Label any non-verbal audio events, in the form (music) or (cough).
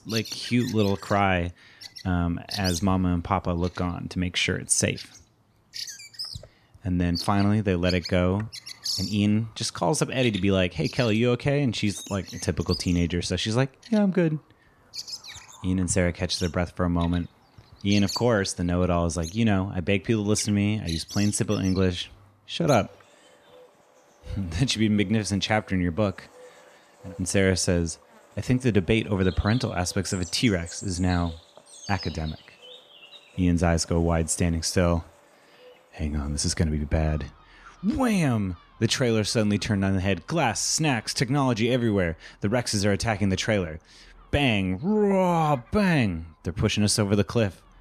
like cute little cry um, as Mama and Papa look on to make sure it's safe. And then finally, they let it go, and Ian just calls up Eddie to be like, "Hey, Kelly, you okay?" And she's like a typical teenager, so she's like, "Yeah, I'm good." Ian and Sarah catch their breath for a moment. Ian, of course, the know-it-all, is like, "You know, I beg people to listen to me. I use plain, simple English. Shut up." (laughs) that should be a magnificent chapter in your book. And Sarah says, I think the debate over the parental aspects of a T Rex is now academic. Ian's eyes go wide, standing still. Hang on, this is going to be bad. Wham! The trailer suddenly turned on the head. Glass, snacks, technology everywhere. The Rexes are attacking the trailer. Bang, raw, bang. They're pushing us over the cliff.